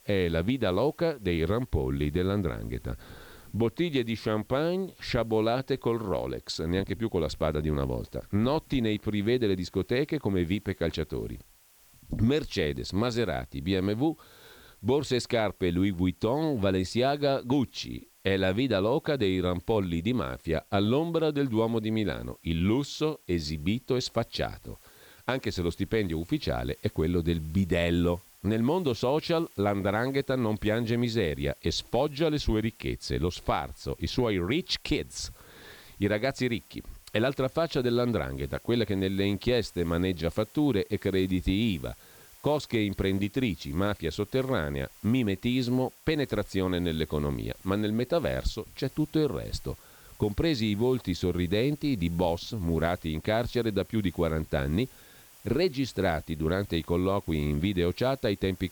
è la vita loca dei rampolli dell'andrangheta. Bottiglie di champagne sciabolate col Rolex, neanche più con la spada di una volta. Notti nei privé delle discoteche come vipe calciatori. Mercedes, Maserati, BMW, borse e scarpe Louis Vuitton, Valenciaga, Gucci. È la vita loca dei rampolli di mafia all'ombra del Duomo di Milano. Il lusso esibito e sfacciato, anche se lo stipendio ufficiale è quello del bidello. Nel mondo social l'andrangheta non piange miseria e sfoggia le sue ricchezze, lo sfarzo, i suoi rich kids. I ragazzi ricchi è l'altra faccia dell'andrangheta, quella che nelle inchieste maneggia fatture e crediti IVA, cosche imprenditrici, mafia sotterranea, mimetismo, penetrazione nell'economia. Ma nel metaverso c'è tutto il resto, compresi i volti sorridenti di boss murati in carcere da più di 40 anni. Registrati durante i colloqui in video chat ai tempi